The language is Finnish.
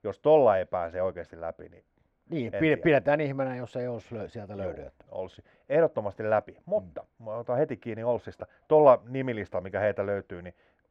jos tuolla ei pääse oikeasti läpi, niin... Niin, en pidetään ihmeenä, jos ei olisi sieltä löydy. Olisi ehdottomasti läpi, mutta mm. otan heti kiinni Olsista. Tuolla nimilistalla, mikä heitä löytyy, niin